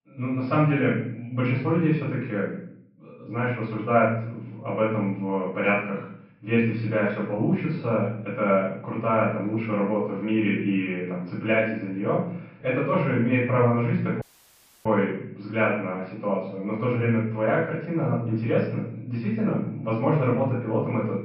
Ну, на самом деле, большинство людей все-таки, знаешь, рассуждают в... об этом в порядках верьте в себя, все получится, это крутая, там, лучшая работа в мире, и, там, цепляйтесь за нее. Это тоже имеет право на жизнь, такой взгляд на ситуацию, но в то же время твоя картина, она интересна. Действительно, возможно, работа пилотом — это